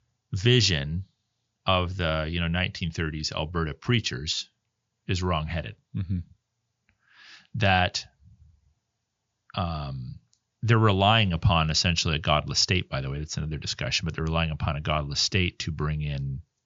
vision of the you know, 1930s Alberta preachers is wrongheaded. Mm-hmm. That um, they're relying upon essentially a godless state. By the way, that's another discussion, but they're relying upon a godless state to bring in.